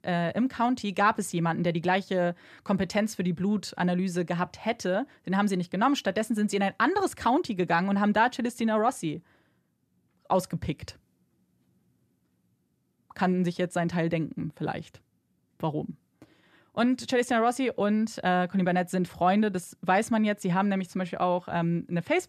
äh, im County gab es jemanden, der die gleiche Kompetenz für die Blutanalyse gehabt hätte. Den haben sie nicht genommen. Stattdessen sind sie in ein anderes County gegangen und haben da Celestina Rossi ausgepickt. Kann sich jetzt sein Teil denken, vielleicht. Warum? Und Celestina Rossi und äh, Conny Barnett sind Freunde, das weiß man jetzt. Sie haben nämlich zum Beispiel auch ähm, eine